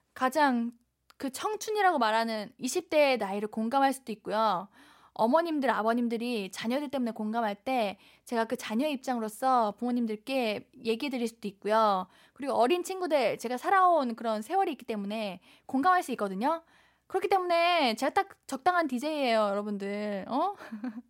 가장 그 청춘이라고 말하는 20대의 나이를 공감할 수도 있고요. 어머님들, 아버님들이 자녀들 때문에 공감할 때 제가 그 자녀 입장으로서 부모님들께 얘기해 드릴 수도 있고요. 그리고 어린 친구들, 제가 살아온 그런 세월이 있기 때문에 공감할 수 있거든요. 그렇기 때문에 제가 딱 적당한 DJ예요, 여러분들. 어?